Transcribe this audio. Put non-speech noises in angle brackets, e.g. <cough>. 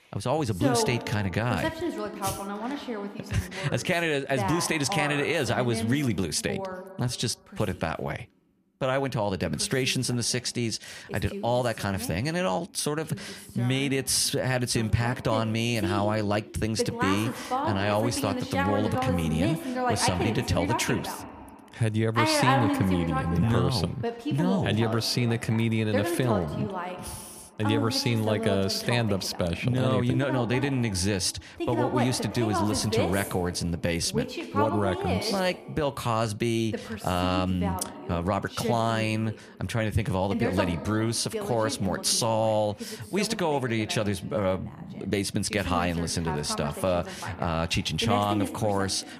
I was always a blue state kind of guy. <laughs> as Canada, as blue state as Canada is, I was really blue state. Let's just put it that way but i went to all the demonstrations in the 60s i did all that kind of thing and it all sort of made its had its impact on me and how i liked things to be and i always thought that the role of a comedian was somebody to tell the truth had you ever seen a comedian in no. person no had you ever seen a comedian in a film <laughs> Have you ever seen like a stand-up special? No, you know, no, they didn't exist. But what we used to do is listen to records in the basement. What records? Like Bill Cosby, um, uh, Robert Klein. I'm trying to think of all the people. Lenny Bruce, of course. Mort Saul. We used to go over to each other's uh, basements, get high, and listen to this stuff. Uh, uh, Cheech and Chong, of course.